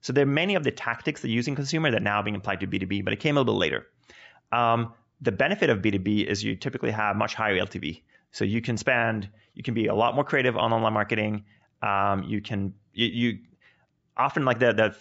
So there are many of the tactics that are using consumer that are now being applied to B2B, but it came a little bit later. Um, the benefit of B2B is you typically have much higher LTV. So you can spend, you can be a lot more creative on online marketing. Um, you can, you, you often like the, the